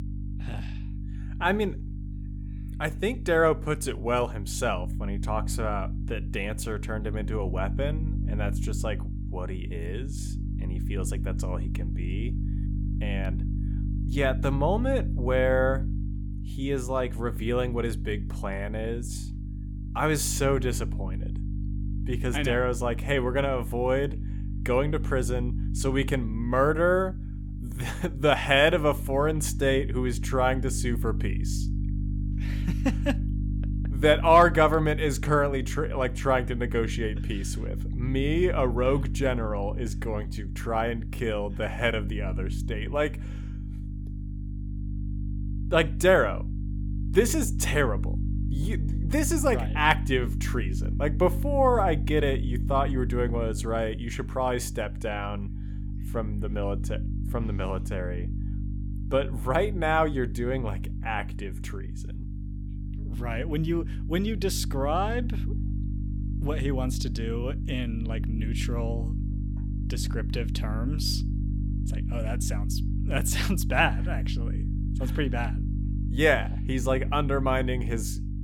i mean I think Darrow puts it well himself when he talks about that Dancer turned him into a weapon, and that's just like what he is, and he feels like that's all he can be. And yet, the moment where he is like revealing what his big plan is, I was so disappointed because Darrow's like, hey, we're going to avoid going to prison so we can murder the-, the head of a foreign state who is trying to sue for peace. that our government is currently tra- like trying to negotiate peace with me, a rogue general is going to try and kill the head of the other state. Like, like Darrow, this is terrible. You, this is like right. active treason. Like before, I get it. You thought you were doing what was right. You should probably step down from the military. From the military, but right now you're doing like active treason right when you when you describe what he wants to do in like neutral descriptive terms it's like oh that sounds that sounds bad actually sounds pretty bad yeah he's like undermining his